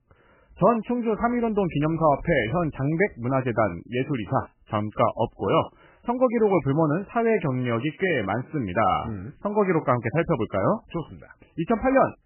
전 충주 3일운동 기념사업회 현 장백문화재단 예술이사 전과 없고요. 선거 기록을 불문는 사회 경력이 꽤 많습니다. 음. 선거 기록과 함께 살펴볼까요? 좋습니다. 2008년